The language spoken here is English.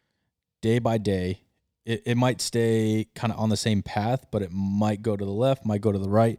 day by day. It, it might stay kind of on the same path, but it might go to the left, might go to the right.